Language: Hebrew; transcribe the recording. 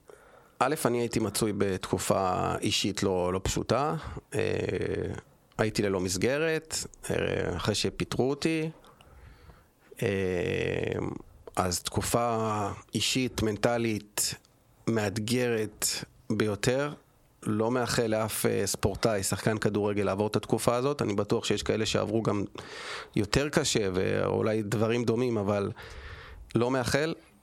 א', אני הייתי מצוי בתקופה אישית לא, לא פשוטה. הייתי ללא מסגרת, אחרי שפיטרו אותי. אז תקופה אישית, מנטלית, מאתגרת ביותר. לא מאחל לאף ספורטאי, שחקן כדורגל, לעבור את התקופה הזאת. אני בטוח שיש כאלה שעברו גם יותר קשה, ואולי דברים דומים, אבל לא מאחל.